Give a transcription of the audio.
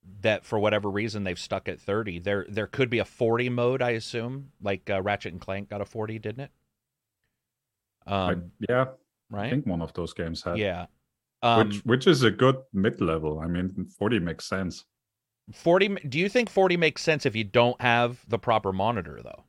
that for whatever reason they've stuck at thirty. There, there could be a forty mode. I assume, like uh, Ratchet and Clank got a forty, didn't it? Um, I, yeah, right. I think one of those games had. Yeah, um, which which is a good mid level. I mean, forty makes sense. Forty. Do you think forty makes sense if you don't have the proper monitor though?